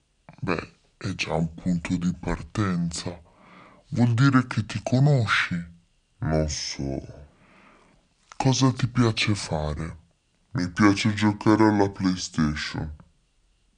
Beh, è già un punto di partenza. Vuol dire che ti conosci? Non so. Cosa ti piace fare? Mi piace giocare alla PlayStation.